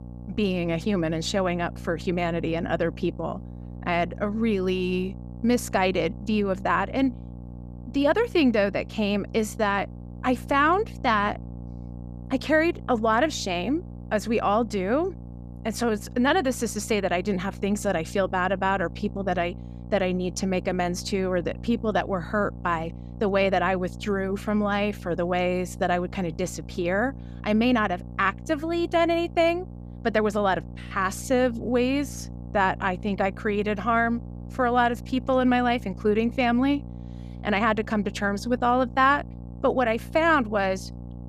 being a human and showing up for humanity and other people i had a really misguided view of that and the other thing though that came is that i found that i carried a lot of shame as we all do and so it's none of this is to say that i didn't have things that i feel bad about or people that i that i need to make amends to or that people that were hurt by the way that i withdrew from life or the ways that i would kind of disappear i may not have actively done anything but there was a lot of passive ways that i think i created harm for a lot of people in my life including family mm-hmm. and i had to come to terms with all of that but what i found was